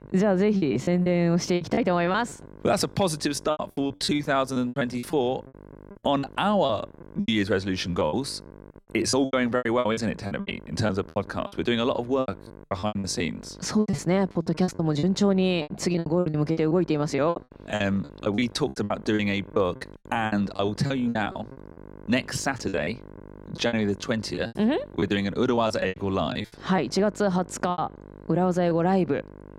し a ますので気になる方はチェックしていたいと思います。はい。では、私の X や s ンスタに掲 s してますので r になる方 o チェック n ていただければと思います。はい。では、私の X やイン It's all going very well, isn't it, Tenami? in terms of podcasts. We're doing a lot of work behind the scenes. Um we talked about doing a book, and I will tell you now, next Saturday, January the twentieth, mm -hmm. we're doing an Uruwaza Ego Live.